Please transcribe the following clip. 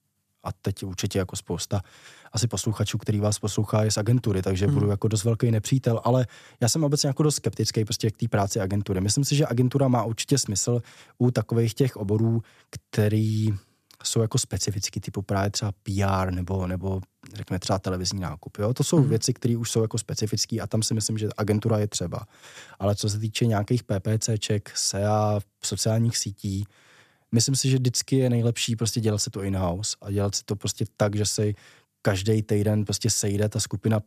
a teď určitě jako spousta asi posluchačů, který vás poslouchá, je z agentury, takže hmm. budu jako dost velký nepřítel, ale já jsem obecně jako dost skeptický prostě k té práci agentury. Myslím si, že agentura má určitě smysl u takových těch oborů, který jsou jako specifický typu právě třeba PR nebo, nebo řekněme třeba televizní nákup, jo. To jsou hmm. věci, které už jsou jako specifické, a tam si myslím, že agentura je třeba. Ale co se týče nějakých PPCček, SEA, sociálních sítí, Myslím si, že vždycky je nejlepší prostě dělat si to in-house a dělat si to prostě tak, že se každý týden prostě sejde ta skupina